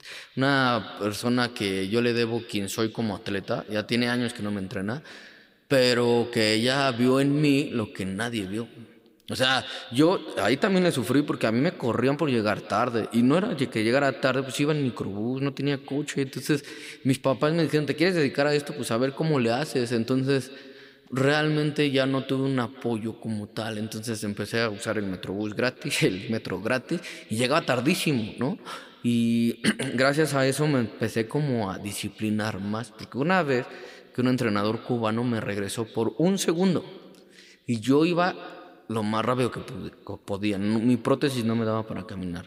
una persona que yo le debo quien soy como atleta. Ya tiene años que no me entrena. Pero que ella vio en mí lo que nadie vio. O sea, yo ahí también le sufrí porque a mí me corrían por llegar tarde. Y no era que llegara tarde, pues iba en microbús no tenía coche. Entonces, mis papás me dijeron, ¿te quieres dedicar a esto? Pues a ver cómo le haces. Entonces... Realmente ya no tuve un apoyo como tal, entonces empecé a usar el Metrobús gratis, el Metro gratis, y llegaba tardísimo, ¿no? Y gracias a eso me empecé como a disciplinar más, porque una vez que un entrenador cubano me regresó por un segundo y yo iba lo más rápido que, pude, que podía, mi prótesis no me daba para caminar